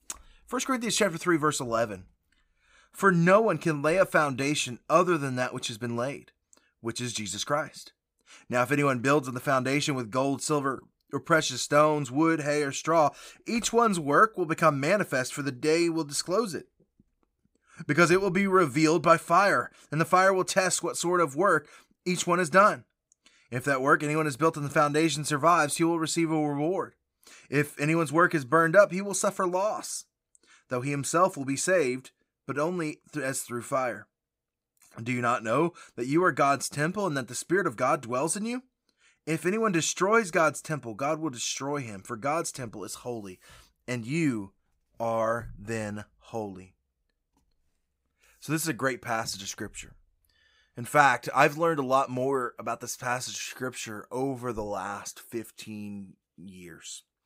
First Corinthians chapter 3, verse 11. For no one can lay a foundation other than that which has been laid, which is Jesus Christ. Now, if anyone builds on the foundation with gold, silver, or precious stones, wood, hay, or straw, each one's work will become manifest, for the day will disclose it. Because it will be revealed by fire, and the fire will test what sort of work each one has done. If that work anyone has built on the foundation survives, he will receive a reward. If anyone's work is burned up, he will suffer loss, though he himself will be saved, but only th- as through fire. Do you not know that you are God's temple and that the Spirit of God dwells in you? If anyone destroys God's temple, God will destroy him, for God's temple is holy, and you are then holy. So, this is a great passage of scripture. In fact, I've learned a lot more about this passage of scripture over the last 15 years.